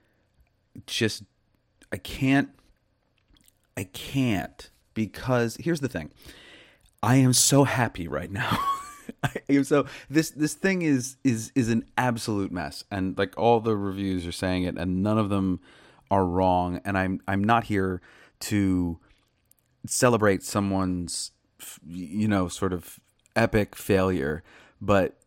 Just, I can't, I can't, because here's the thing I am so happy right now. I, so this this thing is, is is an absolute mess, and like all the reviews are saying it, and none of them are wrong. And I'm I'm not here to celebrate someone's you know sort of epic failure, but